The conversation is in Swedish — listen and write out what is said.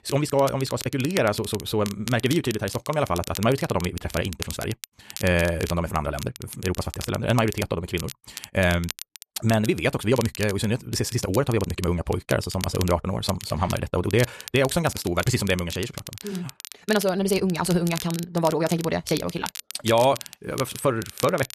om vi, ska, om vi ska spekulera så, så, så märker vi ju tydligt här i Stockholm i alla fall att, att en majoritet av dem vi, vi träffar är inte från Sverige. Eh, utan de är från andra länder, Europas fattigaste länder. En majoritet av dem är kvinnor. Eh, men vi vet också, vi jobbar mycket och i synnerhet det sista, sista året har vi jobbat mycket med unga pojkar, alltså under alltså 18 år, som, som hamnar i detta. Och, och det, det är också en ganska stor värld, precis som det är med unga tjejer såklart. Va? Mm. Men alltså när du säger unga, alltså hur unga kan de vara då? jag tänker både tjejer och killar. Ja, för, förra